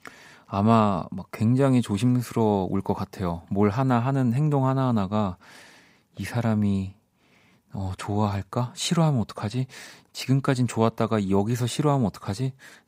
아마 막 굉장히 조심스러울 것 같아요. 뭘 하나 하는 행동 하나하나가 이 사람이 어, 좋아할까? 싫어하면 어떡하지? 지금까지는 좋았다가 여기서 싫어하면 어떡하지?